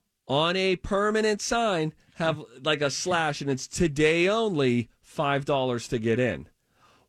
on a permanent sign, have like a slash and it's today only $5 to get in.